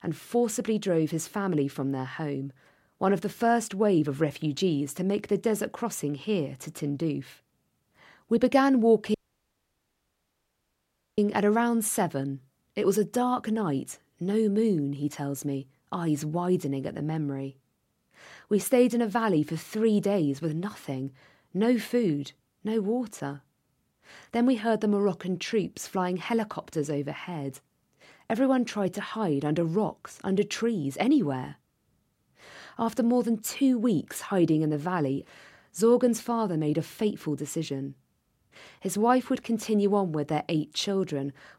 and forcibly drove his family from their home. One of the first wave of refugees to make the desert crossing here to Tindouf. We began walking at around seven. It was a dark night, no moon, he tells me, eyes widening at the memory. We stayed in a valley for three days with nothing, no food, no water. Then we heard the Moroccan troops flying helicopters overhead. Everyone tried to hide under rocks, under trees, anywhere. After more than two weeks hiding in the valley, Zorgan's father made a fateful decision. His wife would continue on with their eight children